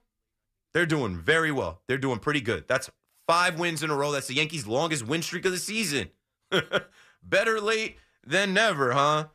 they're doing very well. They're doing pretty good. That's five wins in a row. That's the Yankees' longest win streak of the season. Better late than never, huh?